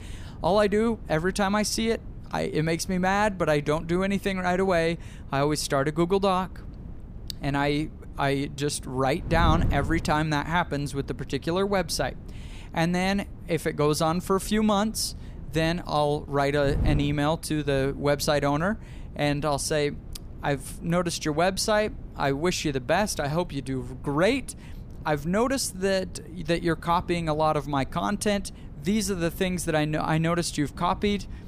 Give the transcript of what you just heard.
All I do every time I see it. I, it makes me mad, but I don't do anything right away. I always start a Google Doc, and I, I just write down every time that happens with the particular website. And then if it goes on for a few months, then I'll write a, an email to the website owner, and I'll say, "I've noticed your website. I wish you the best. I hope you do great. I've noticed that that you're copying a lot of my content. These are the things that I know I noticed you've copied."